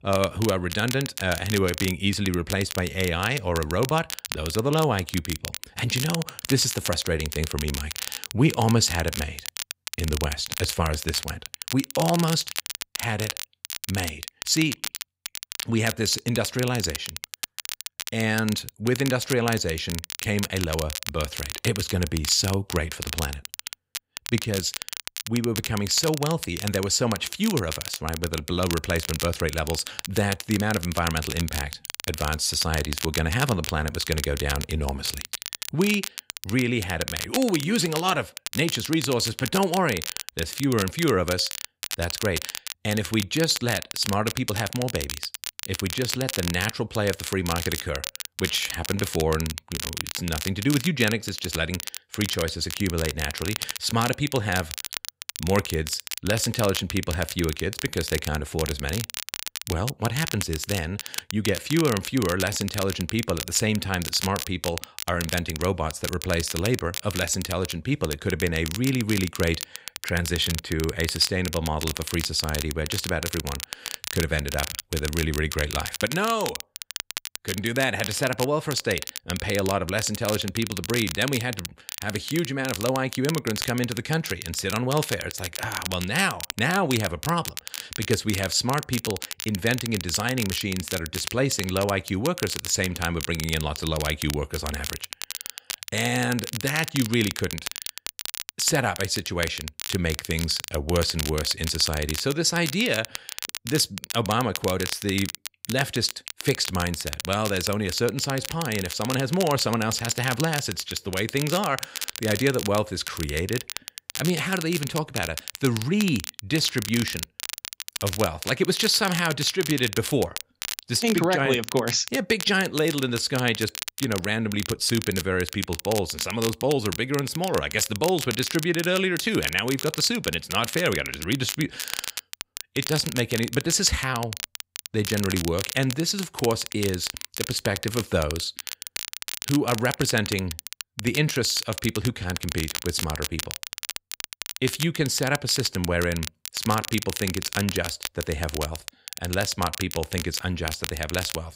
uh, who are redundant uh, and who are being easily replaced by AI or a robot, those are the low IQ people. And you know, this is the frustrating thing for me, Mike. We almost had it made in the West as far as this went. We almost had it made. See, we have this industrialization and with industrialization came a lower birth rate it was going to be so great for the planet because we were becoming so wealthy and there were so much fewer of us right with a below replacement birth rate levels that the amount of environmental impact advanced societies were going to have on the planet was going to go down enormously we really had it made oh we're using a lot of nature's resources but don't worry there's fewer and fewer of us that's great and if we just let smarter people have more babies if we just let the natural play of the free market occur which happened before and you know it's nothing to do with eugenics it's just letting free choices accumulate naturally smarter people have more kids less intelligent people have fewer kids because they can't afford as many well what happens is then you get fewer and fewer less intelligent people at the same time that smart people are inventing robots that replace the labor of less intelligent people it could have been a really really great Transition to a sustainable model of a free society where just about everyone could have ended up with a really, really great life. But no, couldn't do that. Had to set up a welfare state and pay a lot of less intelligent people to breed. Then we had to have a huge amount of low IQ immigrants come into the country and sit on welfare. It's like, ah, well, now, now we have a problem because we have smart people inventing and designing machines that are displacing low IQ workers at the same time we're bringing in lots of low IQ workers on average. And that you really couldn't. Set up a situation to make things worse and worse in society. So this idea, this Obama quote, it's the leftist fixed mindset. Well, there's only a certain size pie. And if someone has more, someone else has to have less. It's just the way things are. The idea that wealth is created. I mean, how do they even talk about it? The redistribution of wealth, like it was just somehow distributed before, this incorrectly, big, giant, of course. Yeah. Big giant ladle in the sky just you know, randomly put soup into various people's bowls and some of those bowls are bigger and smaller. I guess the bowls were distributed earlier too and now we've got the soup and it's not fair. we got to redistribute. It doesn't make any, but this is how they generally work. And this is, of course, is the perspective of those who are representing the interests of people who can't compete with smarter people. If you can set up a system wherein smart people think it's unjust that they have wealth. And less smart people think it's unjust that they have less